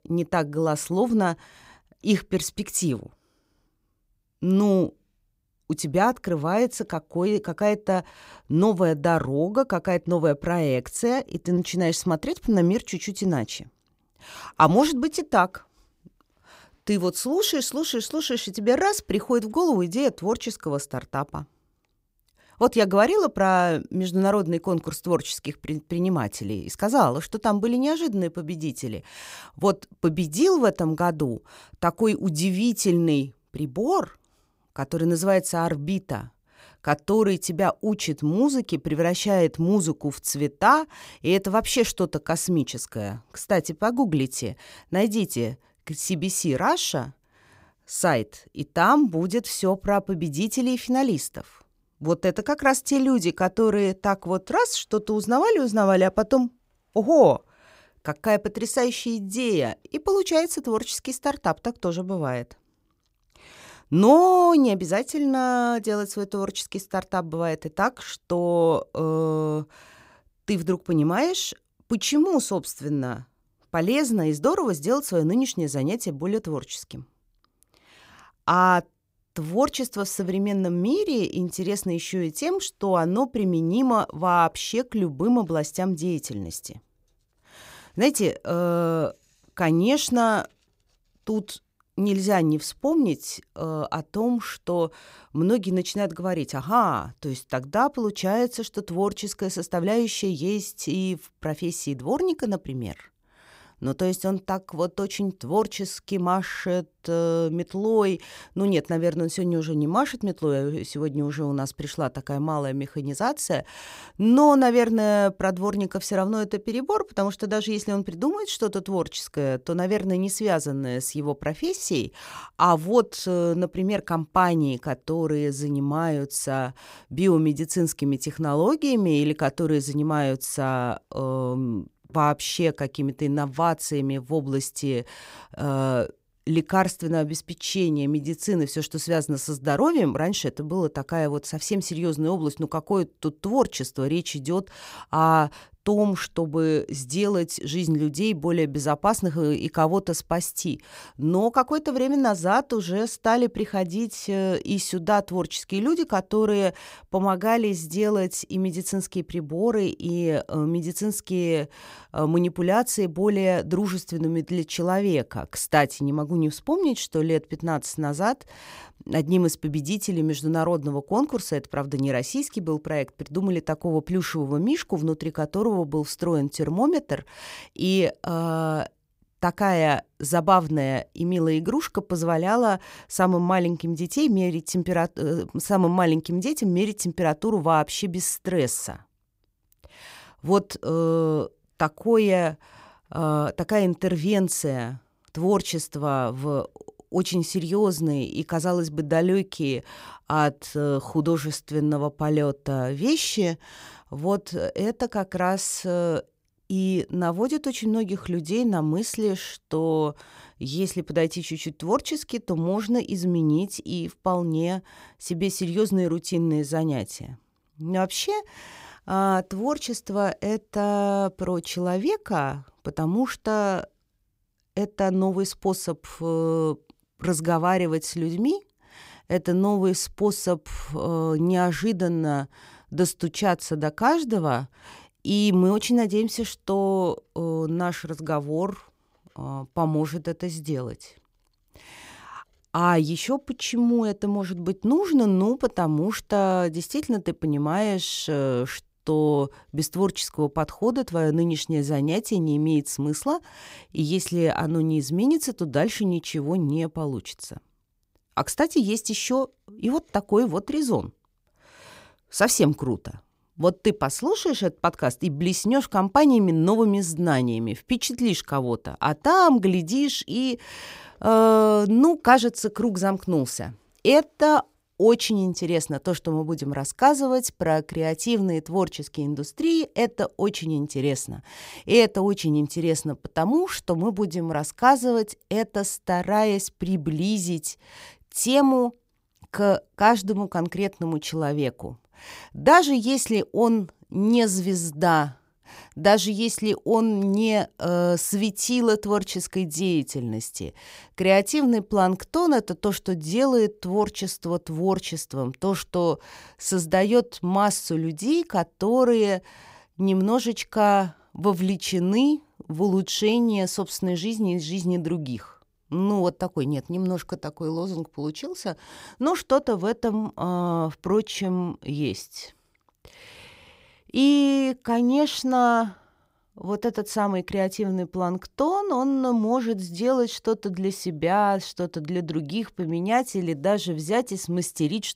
не так голословно их перспективу. Ну, у тебя открывается какой, какая-то новая дорога, какая-то новая проекция, и ты начинаешь смотреть на мир чуть-чуть иначе. А может быть и так. Ты вот слушаешь, слушаешь, слушаешь, и тебе раз приходит в голову идея творческого стартапа. Вот я говорила про международный конкурс творческих предпринимателей и сказала, что там были неожиданные победители. Вот победил в этом году такой удивительный прибор который называется «Орбита», который тебя учит музыке, превращает музыку в цвета, и это вообще что-то космическое. Кстати, погуглите, найдите CBC-Раша сайт, и там будет все про победителей и финалистов. Вот это как раз те люди, которые так вот раз что-то узнавали, узнавали, а потом, ого, какая потрясающая идея, и получается творческий стартап, так тоже бывает но не обязательно делать свой творческий стартап бывает и так, что э, ты вдруг понимаешь почему собственно полезно и здорово сделать свое нынешнее занятие более творческим. а творчество в современном мире интересно еще и тем, что оно применимо вообще к любым областям деятельности знаете э, конечно тут, нельзя не вспомнить э, о том, что многие начинают говорить, ага, то есть тогда получается, что творческая составляющая есть и в профессии дворника, например. Ну, то есть он так вот очень творчески машет э, метлой. Ну, нет, наверное, он сегодня уже не машет метлой, а сегодня уже у нас пришла такая малая механизация. Но, наверное, про дворника все равно это перебор, потому что даже если он придумает что-то творческое, то, наверное, не связанное с его профессией. А вот, э, например, компании, которые занимаются биомедицинскими технологиями или которые занимаются. Э, вообще какими-то инновациями в области э, лекарственного обеспечения медицины все что связано со здоровьем раньше это была такая вот совсем серьезная область но какое тут творчество речь идет о том, чтобы сделать жизнь людей более безопасных и кого-то спасти. Но какое-то время назад уже стали приходить и сюда творческие люди, которые помогали сделать и медицинские приборы, и медицинские манипуляции более дружественными для человека. Кстати, не могу не вспомнить, что лет 15 назад Одним из победителей международного конкурса, это правда не российский был проект, придумали такого плюшевого мишку, внутри которого был встроен термометр. И э, такая забавная и милая игрушка позволяла самым маленьким, детей мерить температу-, э, самым маленьким детям мерить температуру вообще без стресса. Вот э, такое, э, такая интервенция творчества в... Очень серьезные и, казалось бы, далекие от художественного полета вещи, вот это как раз и наводит очень многих людей на мысли, что если подойти чуть-чуть творчески, то можно изменить и вполне себе серьезные рутинные занятия. Вообще, творчество это про человека, потому что это новый способ разговаривать с людьми, это новый способ э, неожиданно достучаться до каждого, и мы очень надеемся, что э, наш разговор э, поможет это сделать. А еще почему это может быть нужно? Ну, потому что действительно ты понимаешь, что... Э, что без творческого подхода твое нынешнее занятие не имеет смысла и если оно не изменится, то дальше ничего не получится. А кстати есть еще и вот такой вот резон. Совсем круто. Вот ты послушаешь этот подкаст и блеснешь компаниями новыми знаниями, впечатлишь кого-то, а там глядишь и, э, ну, кажется, круг замкнулся. Это очень интересно. То, что мы будем рассказывать про креативные творческие индустрии, это очень интересно. И это очень интересно, потому что мы будем рассказывать это, стараясь приблизить тему к каждому конкретному человеку. Даже если он не звезда. Даже если он не э, светило творческой деятельности, креативный планктон ⁇ это то, что делает творчество творчеством, то, что создает массу людей, которые немножечко вовлечены в улучшение собственной жизни и жизни других. Ну вот такой, нет, немножко такой лозунг получился, но что-то в этом, э, впрочем, есть. И, конечно, вот этот самый креативный планктон, он может сделать что-то для себя, что-то для других поменять или даже взять и смастерить